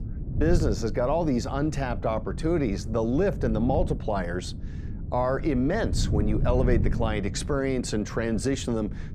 business has got all these untapped opportunities, the lift and the multipliers are immense when you elevate the client experience and transition them